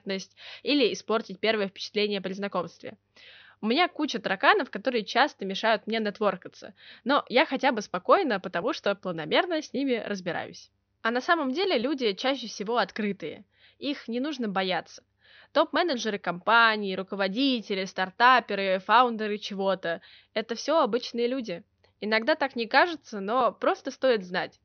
или испортить первое впечатление при знакомстве. У меня куча тараканов, которые часто мешают мне натворкаться, Но я хотя бы спокойна, потому что планомерно с ними разбираюсь. А на самом деле люди чаще всего открытые, их не нужно бояться. Топ-менеджеры компаний, руководители, стартаперы, фаундеры чего-то это все обычные люди. Иногда так не кажется, но просто стоит знать,